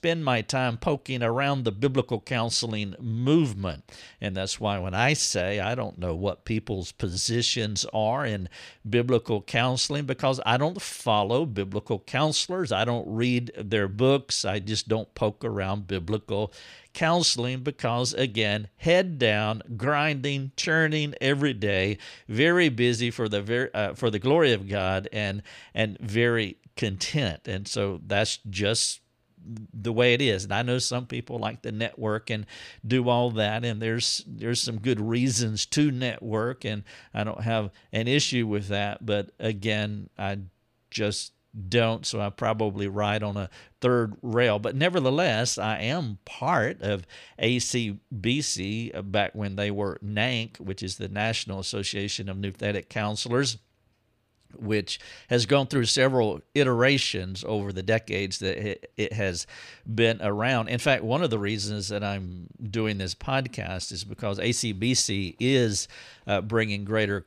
my time poking around the biblical counseling movement. And that's why when I say I don't know what people's positions are in biblical counseling, Because I don't follow biblical counselors, I don't read their books. I just don't poke around biblical counseling. Because again, head down, grinding, churning every day, very busy for the uh, for the glory of God, and and very content. And so that's just the way it is and i know some people like to network and do all that and there's there's some good reasons to network and i don't have an issue with that but again i just don't so i probably ride on a third rail but nevertheless i am part of ACBC back when they were nank which is the national association of nuptiatric counselors which has gone through several iterations over the decades that it has been around. In fact, one of the reasons that I'm doing this podcast is because ACBC is uh, bringing greater